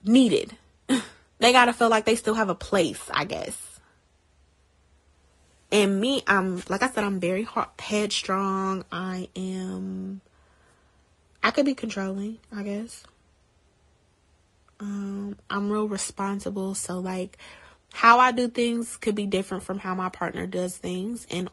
needed they gotta feel like they still have a place i guess and me i'm like i said i'm very heart- headstrong i am i could be controlling i guess um i'm real responsible so like how i do things could be different from how my partner does things and